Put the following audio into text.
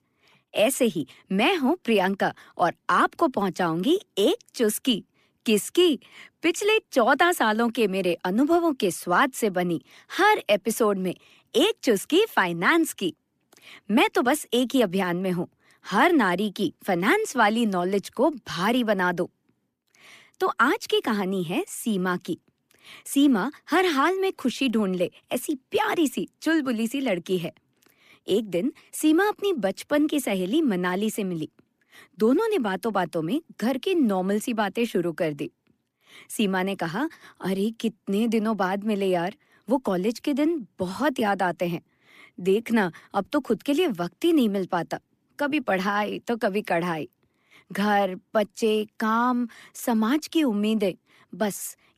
ऐसे ही मैं हूँ प्रियंका और आपको पहुंचाऊंगी एक चुस्की. किसकी पिछले चौदह सालों के मेरे अनुभवों के स्वाद से बनी हर एपिसोड में एक चुस्की फाइनेंस की मैं तो बस एक ही अभियान में हूँ हर नारी की फाइनेंस वाली नॉलेज को भारी बना दो तो आज की कहानी है सीमा की सीमा हर हाल में खुशी ढूंढ ले ऐसी प्यारी सी सी चुलबुली लड़की है। एक दिन सीमा अपनी बचपन की सहेली मनाली से मिली दोनों ने बातों बातों में घर की नॉर्मल सी बातें शुरू कर दी सीमा ने कहा अरे कितने दिनों बाद मिले यार वो कॉलेज के दिन बहुत याद आते हैं देखना अब तो खुद के लिए वक्त ही नहीं मिल पाता कभी पढ़ाई तो कभी कढ़ाई घर बच्चे काम समाज की उम्मीदें बस